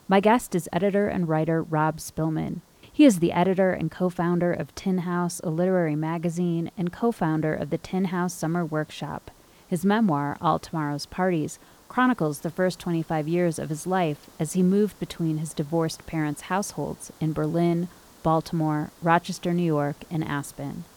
My guest is editor and writer Rob Spillman. He is the editor and co founder of Tin House, a literary magazine, and co founder of the Tin House Summer Workshop. His memoir, All Tomorrow's Parties, chronicles the first 25 years of his life as he moved between his divorced parents' households in Berlin. Baltimore, Rochester, New York, and Aspen.